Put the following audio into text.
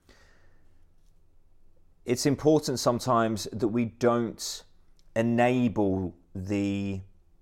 it's important sometimes that we don't enable the